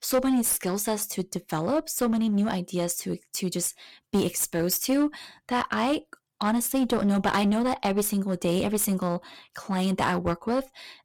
so many skill sets to develop, so many new ideas to to just be exposed to that I honestly don't know. But I know that every single day, every single client that I work with